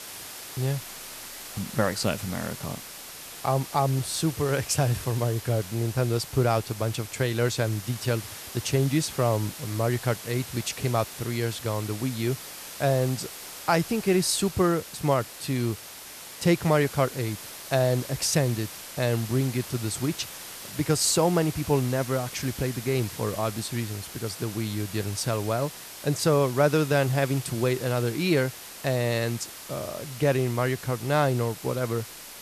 Yeah. I'm very excited for Mario Kart. I'm, I'm super excited for Mario Kart. Nintendo has put out a bunch of trailers and detailed the changes from Mario Kart 8, which came out three years ago on the Wii U. And I think it is super smart to take Mario Kart 8 and extend it and bring it to the Switch. Because so many people never actually played the game for obvious reasons, because the Wii U didn't sell well, and so rather than having to wait another year and uh, getting Mario Kart Nine or whatever,